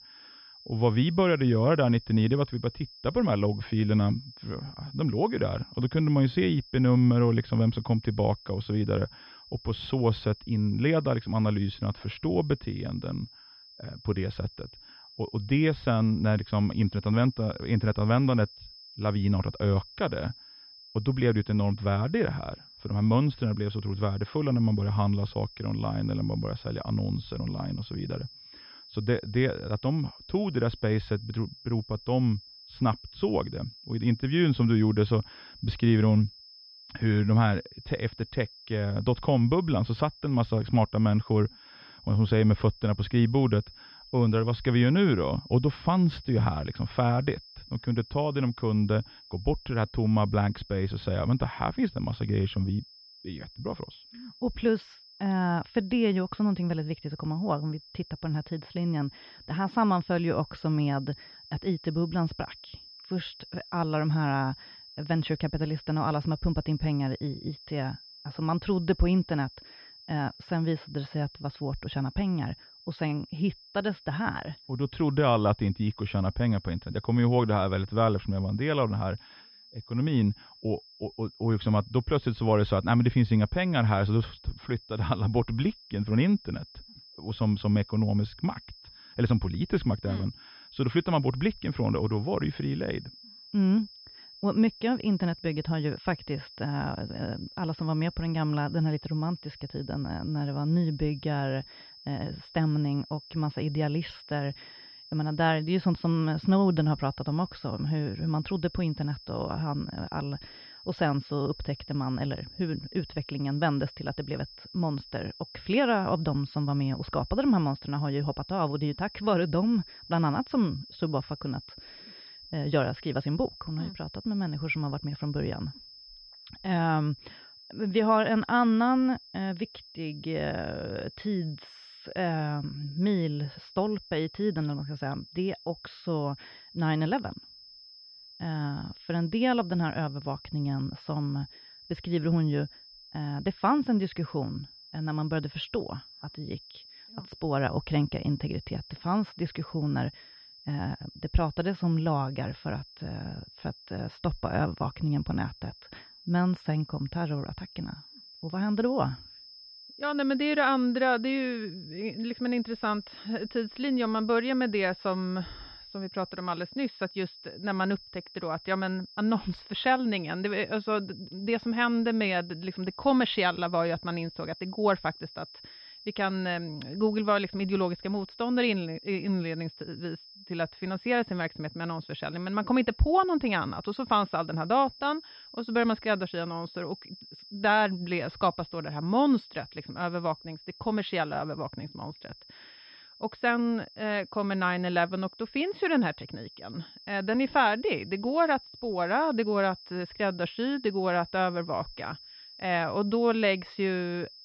Och Vad vi började göra där 1999, det var att vi började titta på de här loggfilerna. De låg ju där och då kunde man ju se IP-nummer och liksom vem som kom tillbaka och så vidare och på så sätt inleda liksom analysen att förstå beteenden eh, på det sättet. Och, och Det sen när liksom internetanvändandet lavinartat ökade och då blev det ett enormt värde i det här. För de här mönstren blev så otroligt värdefulla när man började handla saker online eller när man började sälja annonser online och så vidare. Så det, det, Att de tog det där spacet beror på att de snabbt såg det. Och I intervjun som du gjorde så beskriver hon hur de här te, efter tech.com eh, bubblan så satt en massa smarta människor, och, som säger med fötterna på skrivbordet och undrade, vad ska vi göra nu då? Och Då fanns det ju här, liksom färdigt. De kunde ta det de kunde, gå bort till det här tomma blank space och säga, vänta, här finns det en massa grejer som vi är jättebra för oss. Och plus... För det är ju också något väldigt viktigt att komma ihåg, om vi tittar på den här tidslinjen. Det här sammanföll ju också med att IT-bubblan sprack. Först alla de här venturekapitalisterna och alla som har pumpat in pengar i IT. Alltså man trodde på internet, sen visade det sig att det var svårt att tjäna pengar. Och sen hittades det här. Och då trodde alla att det inte gick att tjäna pengar på internet. Jag kommer ihåg det här väldigt väl som jag var en del av den här ekonomin och, och, och, och liksom att då plötsligt så var det så att nej men det finns inga pengar här, så då flyttade alla bort blicken från internet. och Som, som ekonomisk makt, eller som politisk makt även. Mm. Så då flyttade man bort blicken från det och då var det fri lejd. Mm. Mycket av internetbygget har ju faktiskt, alla som var med på den gamla, den här lite romantiska tiden, när det var nybyggarstämning och massa idealister. Jag menar, där, det är ju sånt som Snowden har pratat om också, om hur, hur man trodde på internet. Och, han, all, och sen så upptäckte man, eller hur utvecklingen vändes till att det blev ett monster. Och flera av de som var med och skapade de här monstren har ju hoppat av. Och det är ju tack vare dem, bland annat, som Subof har kunnat eh, göra skriva sin bok. Hon har ju mm. pratat med människor som har varit med från början. Eh, vi har en annan eh, viktig eh, tidsmilstolpe eh, i tiden, eller man ska säga. Det är också 9-11. Eh, för en del av den här övervakningen, som beskriver hon ju... Eh, det fanns en diskussion eh, när man började förstå att det gick ja. att spåra och kränka integritet. Det fanns diskussioner. Eh, det pratades om lagar för att, eh, för att eh, stoppa övervakningen på nätet. Men sen kom terrorattackerna. Och vad hände då? Ja, nej, men det är ju det andra, det är ju liksom en intressant tidslinje om man börjar med det som som vi pratade om alldeles nyss, att just när man upptäckte då att ja, men annonsförsäljningen. Det, alltså, det, det som hände med liksom, det kommersiella var ju att man insåg att det går faktiskt att... Vi kan, eh, Google var liksom ideologiska motståndare inle- inledningsvis till att finansiera sin verksamhet med annonsförsäljning, men man kom inte på någonting annat. Och så fanns all den här datan och så började man skräddarsy annonser och där ble, skapas då det här monstret, liksom, det kommersiella övervakningsmonstret. Och sen eh, kommer 9-11 och då finns ju den här tekniken. Eh, den är färdig. Det går att spåra, det går att skräddarsy, det går att övervaka. Eh, och då läggs ju